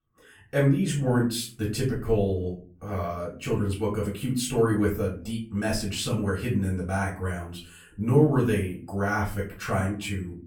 And these weren't the typical, uh, children's book of a cute story with a deep message somewhere hidden in the background. Nor were they graphic, trying to,